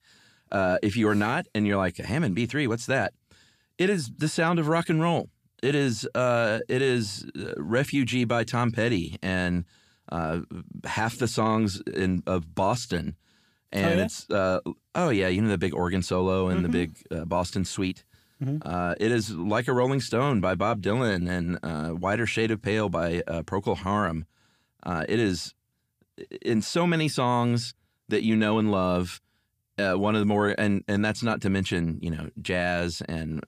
Uh, if you are not, and you're like Hammond B three, what's that? It is the sound of rock and roll. It is uh, it is Refugee by Tom Petty and. Uh, half the songs in of Boston, and oh, yeah. it's uh, oh yeah, you know the big organ solo and mm-hmm. the big uh, Boston suite. Mm-hmm. Uh, it is like a Rolling Stone by Bob Dylan and uh, wider shade of pale by uh, Procol Harum. Uh, it is in so many songs that you know and love. Uh, one of the more, and, and that's not to mention you know jazz and